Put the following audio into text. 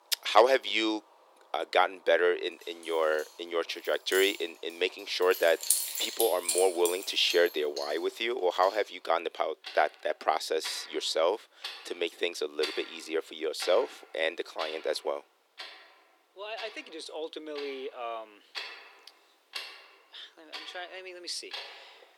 how have you uh, gotten better in, in your in your trajectory in in making sure that people are more willing to share their why with you? Or how have you gotten about that that process yourself to make things a little bit easier for yourself and the client as well? well I, I think it is ultimately i am um, I mean let me see